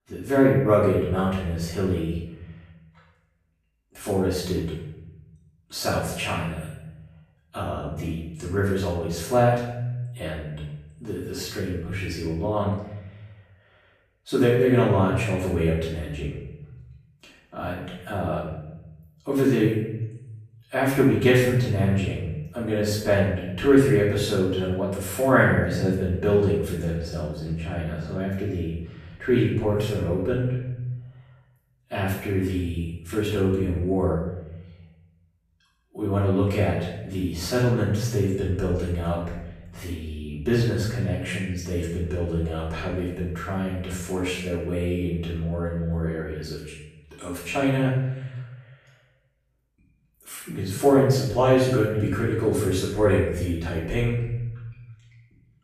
the very rugged, mountainous, hilly, forested South China. Uh, the, the river's always flat and the, the stream pushes you along. So they're they're going to launch all the way up to Nanjing, and uh, over the after we get them to Nanjing, I'm going to spend two or three episodes on what the foreigners have been building for themselves in China. So after the treaty ports are opened, after the first Opium War, we want to look at the settlements they've been building up. The business connections they've been building up, how they've been trying to force their way into more and more areas of, of China. Because foreign supplies are going to be critical for supporting the Taiping,